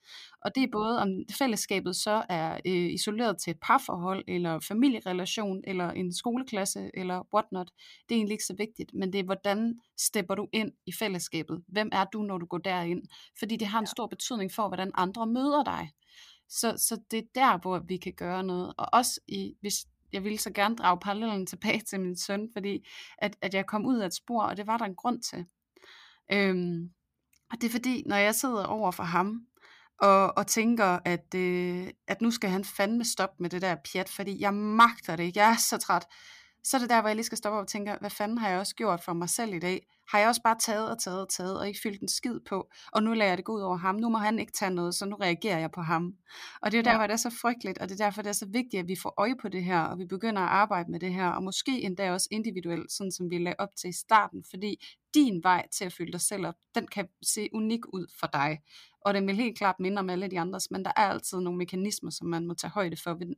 Og det er både, om fællesskabet så er øh, isoleret til et parforhold, eller familierelation, eller en skoleklasse, eller whatnot. Det er egentlig ikke så vigtigt, men det er, hvordan stepper du ind i fællesskabet? Hvem er du, når du går derind? Fordi det har en stor betydning for, hvordan andre møder dig. Så, så det er der, hvor vi kan gøre noget. Og også, i, hvis jeg ville så gerne drage parallelen tilbage til min søn, fordi at, at, jeg kom ud af et spor, og det var der en grund til. Øhm, og det er fordi, når jeg sidder over for ham, og, og tænker, at, øh, at nu skal han fandme stoppe med det der pjat, fordi jeg magter det, jeg er så træt så er det der, hvor jeg lige skal stoppe op og tænke, hvad fanden har jeg også gjort for mig selv i dag? Har jeg også bare taget og taget og taget, og ikke fyldt en skid på, og nu lader jeg det gå ud over ham, nu må han ikke tage noget, så nu reagerer jeg på ham. Og det er jo derfor, ja. det er så frygteligt, og det er derfor, det er så vigtigt, at vi får øje på det her, og vi begynder at arbejde med det her, og måske endda også individuelt, sådan som vi lagde op til i starten, fordi din vej til at fylde dig selv op, den kan se unik ud for dig. Og det vil helt klart mindre med alle de andres, men der er altid nogle mekanismer, som man må tage højde for ved